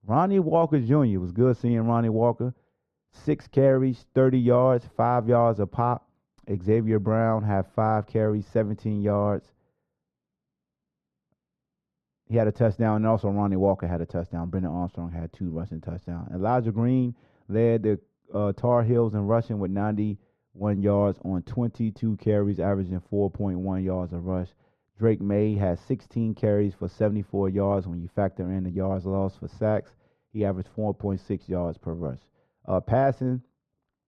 Ronnie Walker Jr. was good seeing Ronnie Walker. Six carries, 30 yards, five yards a pop. Xavier Brown had five carries, 17 yards. He had a touchdown. And also, Ronnie Walker had a touchdown. Brendan Armstrong had two rushing touchdowns. Elijah Green led the uh, Tar Heels in rushing with 91 yards on 22 carries, averaging 4.1 yards a rush. Drake May had 16 carries for 74 yards. When you factor in the yards lost for sacks, he averaged 4.6 yards per rush. Uh passing.